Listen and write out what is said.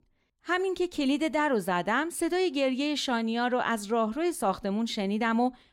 همین که کلید در و زدم صدای گریه شانیا رو از راهروی ساختمون شنیدم و